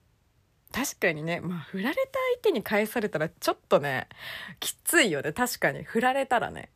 確かにね、まあ、振られた相手に返されたらちょっとね、きついよね、確かに。振られたらね。い